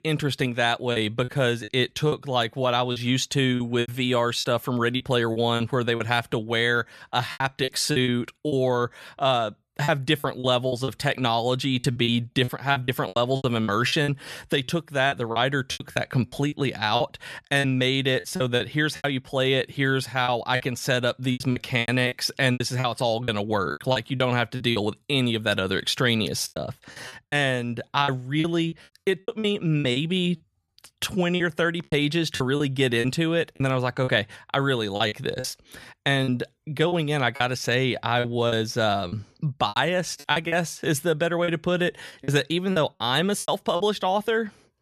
interesting that way because it took like what I was Used to with VR stuff from Ready Player One, where they would have to wear a haptic suit or uh, have different levels of technology to be different, have different levels of immersion. They took that the writer took that completely out and made it so that here's how you play it. Here's how I can set up these mechanics, and this is how it's all going to work. Like you don't have to deal with any of that other extraneous stuff. And I really, it took me maybe. 20 or 30 pages to really get into it and then i was like okay i really like this and going in i gotta say i was um biased i guess is the better way to put it is that even though i'm a self-published author